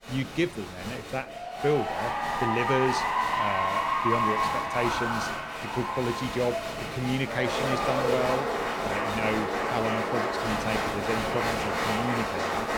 You give them then. If that builder delivers uh, beyond your expectations, the good quality job, the communication is done well. Uh, you know how long a project's going to take. If there's any problems, they communicate that,